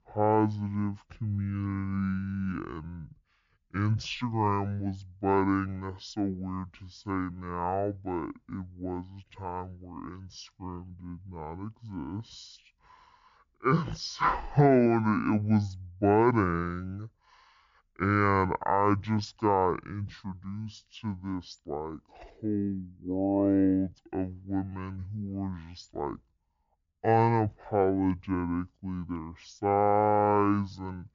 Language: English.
positive community and Instagram was budding. That's so weird to say now, but it was a time where Instagram did not exist. And so it was budding. And I just got introduced to this like whole world of women who were just like, Unapologetically, their size. And